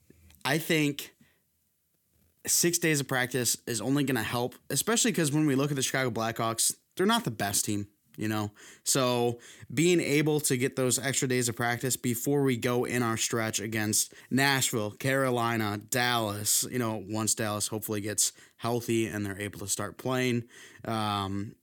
I think six days of practice is only going to help, especially because when we look at the Chicago Blackhawks, they're not the best team. You know, so being able to get those extra days of practice before we go in our stretch against Nashville, Carolina, Dallas, you know, once Dallas hopefully gets healthy and they're able to start playing, um,